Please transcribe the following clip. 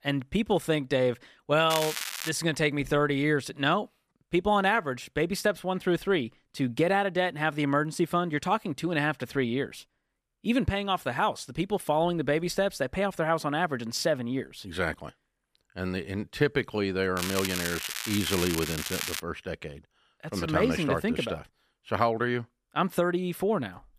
and people think dave well this is going to take me 30 years no. People on average, baby steps one through three, to get out of debt and have the emergency fund, you're talking two and a half to three years. Even paying off the house, the people following the baby steps, they pay off their house on average in seven years. Exactly. And, the, and typically, they are millionaires easily within t- the first decade. That's from the amazing time they to think about. Stuff. So, how old are you? I'm 34 now.